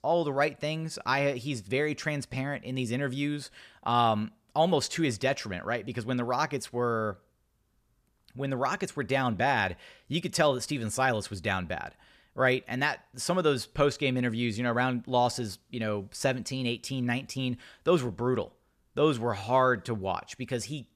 all the right things I, he's very transparent in these interviews um, almost to his detriment right because when the rockets were when the rockets were down bad you could tell that steven silas was down bad right and that some of those post game interviews you know around losses you know 17 18 19 those were brutal those were hard to watch because he